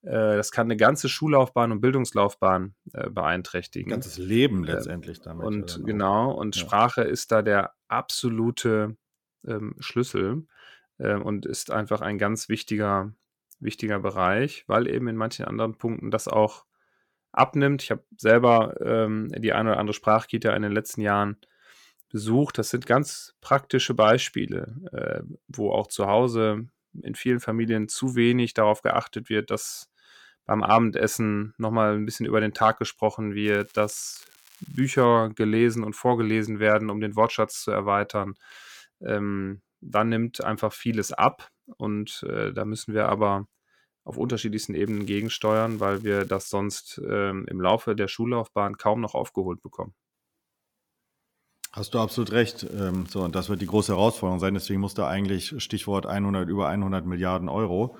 Äh, das kann eine ganze Schullaufbahn und Bildungslaufbahn äh, beeinträchtigen. Ein ganzes Leben äh, letztendlich damit. Und dann genau, und ja. Sprache ist da der absolute ähm, Schlüssel äh, und ist einfach ein ganz wichtiger, wichtiger Bereich, weil eben in manchen anderen Punkten das auch. Abnimmt. Ich habe selber ähm, die eine oder andere Sprachkita in den letzten Jahren besucht. Das sind ganz praktische Beispiele, äh, wo auch zu Hause in vielen Familien zu wenig darauf geachtet wird, dass beim Abendessen noch mal ein bisschen über den Tag gesprochen wird, dass Bücher gelesen und vorgelesen werden, um den Wortschatz zu erweitern. Ähm, dann nimmt einfach vieles ab und äh, da müssen wir aber auf unterschiedlichsten Ebenen gegensteuern, weil wir das sonst ähm, im Laufe der Schullaufbahn kaum noch aufgeholt bekommen. Hast du absolut recht. Ähm, so, und das wird die große Herausforderung sein. Deswegen muss da eigentlich, Stichwort 100, über 100 Milliarden Euro,